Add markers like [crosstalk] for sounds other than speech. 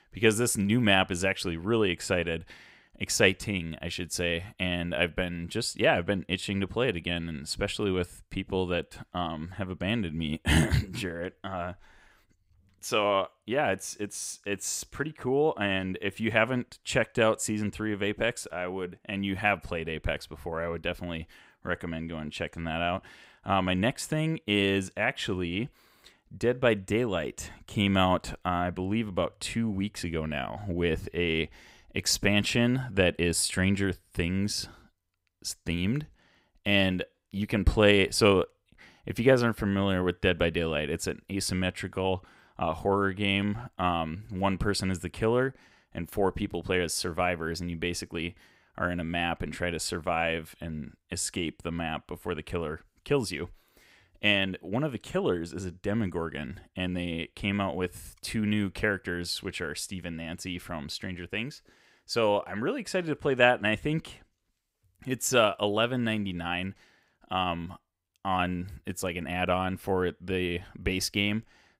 because this new map is actually really excited, exciting. I should say, and I've been just yeah. I've been itching to play it again, and especially with people that um have abandoned me, [laughs] Jarrett. Uh, so uh, yeah, it's, it's it's pretty cool. And if you haven't checked out season three of Apex, I would. And you have played Apex before, I would definitely recommend going and checking that out. Uh, my next thing is actually Dead by Daylight came out, uh, I believe, about two weeks ago now, with a expansion that is Stranger Things themed, and you can play. So if you guys aren't familiar with Dead by Daylight, it's an asymmetrical a horror game um, one person is the killer and four people play as survivors and you basically are in a map and try to survive and escape the map before the killer kills you and one of the killers is a demogorgon and they came out with two new characters which are steve and nancy from stranger things so i'm really excited to play that and i think it's uh, 11.99 um on it's like an add-on for the base game